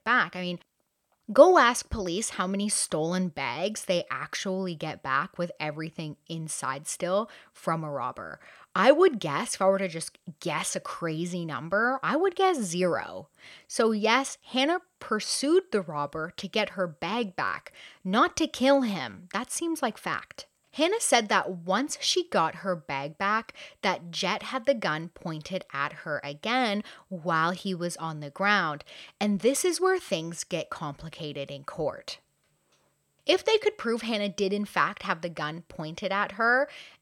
back. I mean. Go ask police how many stolen bags they actually get back with everything inside still from a robber. I would guess, if I were to just guess a crazy number, I would guess zero. So, yes, Hannah pursued the robber to get her bag back, not to kill him. That seems like fact. Hannah said that once she got her bag back that jet had the gun pointed at her again while he was on the ground and this is where things get complicated in court if they could prove Hannah did in fact have the gun pointed at her